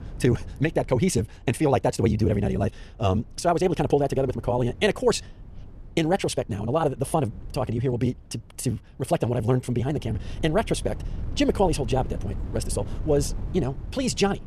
to make that cohesive and feel like that's the way you do it every night of your life. Um, so I was able to kind of pull that together with Macaulay, and of course, in retrospect now, and a lot of the fun of talking to you here will be to to. Reflect on what I've learned from behind the camera. In retrospect, Jim McCauley's whole job at that point, rest his soul, was, you know, please, Johnny.